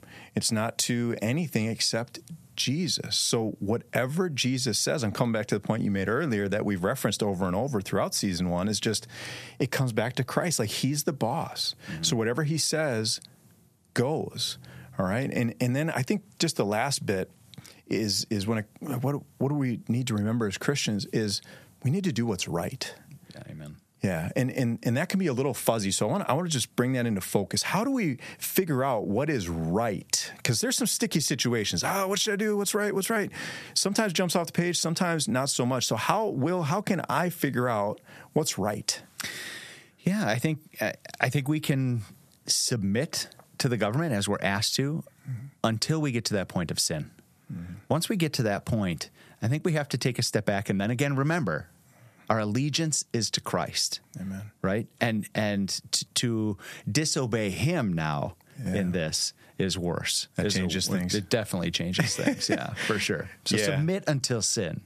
it's not to anything except Jesus so whatever Jesus says and coming back to the point you made earlier that we've referenced over and over throughout season 1 is just it comes back to Christ like he's the boss mm-hmm. so whatever he says goes all right and and then i think just the last bit is is when it, what what do we need to remember as christians is we need to do what's right. Amen. Yeah, and, and and that can be a little fuzzy. So I want I want to just bring that into focus. How do we figure out what is right? Because there's some sticky situations. Ah, oh, what should I do? What's right? What's right? Sometimes jumps off the page. Sometimes not so much. So how will how can I figure out what's right? Yeah, I think I think we can submit to the government as we're asked to, mm-hmm. until we get to that point of sin. Mm-hmm. Once we get to that point, I think we have to take a step back and then again remember. Our allegiance is to Christ, Amen. right? And and t- to disobey Him now yeah. in this is worse. That is changes a, things. It definitely changes things. yeah, for sure. So yeah. submit until sin,